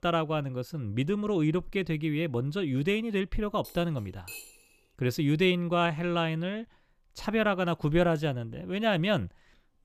하는 것은 믿음으로 의롭게 되기 위해 먼저 유대인이 될 필요가 없다는 겁니다. 그래서 유대인과 헬라인을 차별하거나 구별하지 않는데 왜냐하면,